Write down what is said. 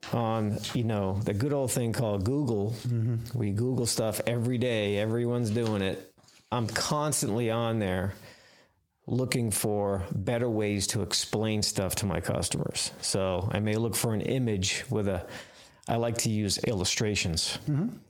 On, you know, the good old thing called Google mm-hmm. we Google stuff every day, everyone's doing it I'm constantly on there looking for better ways to explain stuff to my customers. So I may look for an image with a -- I like to use illustrations mm-hmm.